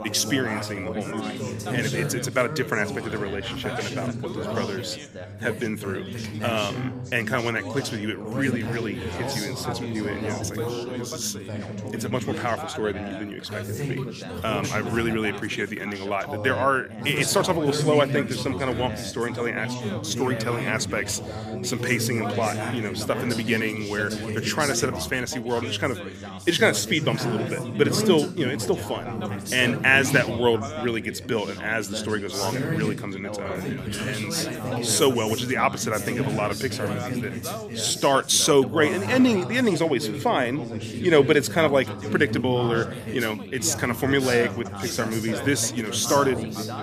experiencing in the whole movie. And it, it's it's about a different aspect of the relationship and about what those brothers have been through. Um, and kind of when that clicks with you, it really, really hits you and sits with you and you know, it's like, Oh, like this is it's a much more powerful story than you than you expect it to be. Um, I really, really appreciate the ending a lot. There are—it it starts off a little slow. I think there's some kind of wonky storytelling asp- storytelling aspects, some pacing and plot, you know, stuff in the beginning where they're trying to set up this fantasy world and it just kind of it just kind of speed bumps a little bit. But it's still, you know, it's still fun. And as that world really gets built, and as the story goes along, it really comes in its own and, and it ends so well, which is the opposite, I think, of a lot of Pixar movies that start so great and the ending the ending is always fine. You know, but it's kind of like predictable, or you know, it's kind of formulaic with Pixar movies. This, you know, started